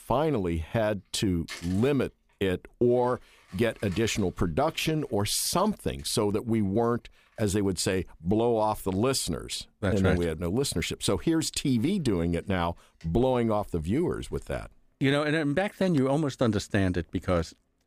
finally had to limit it or get additional production or something so that we weren't as they would say blow off the listeners. That's and then right. We had no listenership. So here's TV doing it now. Blowing off the viewers with that. You know, and, and back then you almost understand it because,